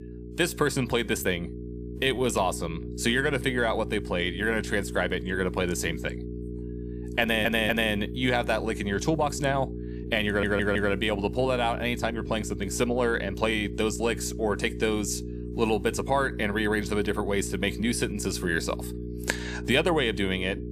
this person played this thing it was awesome so you're going to figure out what they played you're going to transcribe it and you're going to play the same thing and then you have that lick in your toolbox now and you're going to be able to pull that out anytime you're playing something similar and play those licks or take those little bits apart and rearrange them in different ways to make new sentences for yourself the other way of doing it